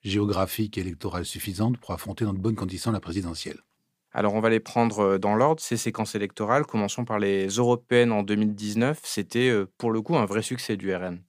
géographique et électorale suffisante pour affronter dans de bonnes conditions la présidentielle. Alors on va les prendre dans l'ordre. Ces séquences électorales, commençons par les européennes en 2019. C'était pour le coup un vrai succès du RN.